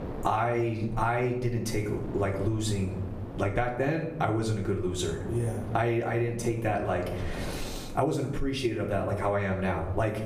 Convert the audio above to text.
I I didn't take l- like losing like back then. I wasn't a good loser. Yeah. I I didn't take that like I wasn't appreciative of that like how I am now. Like